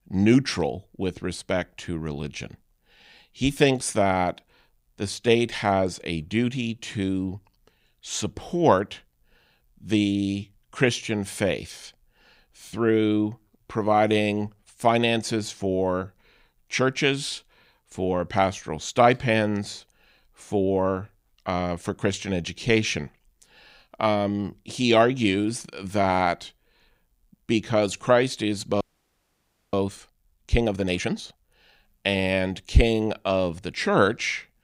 neutral with respect to religion he thinks that the state has a duty to support the Christian faith through providing finances for churches, for pastoral stipends, for, uh, for Christian education. Um, he argues that because Christ is both king of the nations. And king of the church,